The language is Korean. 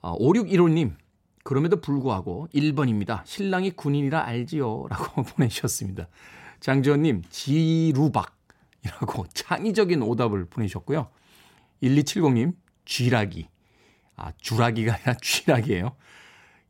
아, 5615님, 그럼에도 불구하고 1번입니다. 신랑이 군인이라 알지요? 라고 보내셨습니다. 장지원님, 지루박이라고 창의적인 오답을 보내셨고요. 1270님, 쥐라기. 아주라기가 아니라